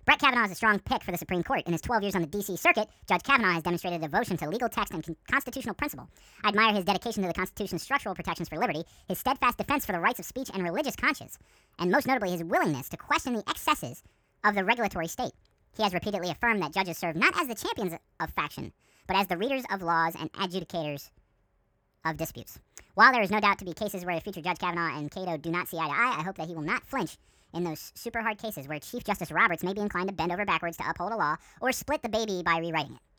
"'Brett Kavanaugh is a strong pick for the Supreme Court. In his 12 years on the D.C. Circuit, Judge Kavanaugh has demonstrated a devotion to legal text and con- constitutional principle.' I admire his dedication to the Constitution's structural protections for liberty, his steadfast defense for the rights of speech and religious conscience, and most notably his willingness to question the excesses of the regulatory state. He has repeatedly affirmed that judges serve not as the champions of faction, but as the readers of laws and adjudicators of disputes. While there is no doubt to be cases where the future Judge Kavanaugh and Cato do not see eye to eye, I hope that he will not flinch in those super hard cases where Chief Justice Roberts may be inclined to bend over backwards to uphold a law or split the baby by rewriting it.